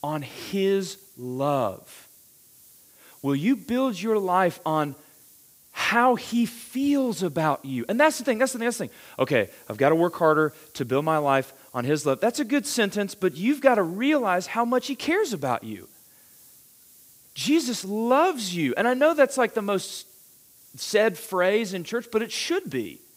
on his love? Will you build your life on how he feels about you? And that's the thing. That's the next thing, thing. Okay, I've got to work harder to build my life on his love. That's a good sentence, but you've got to realize how much he cares about you. Jesus loves you. And I know that's like the most said phrase in church, but it should be.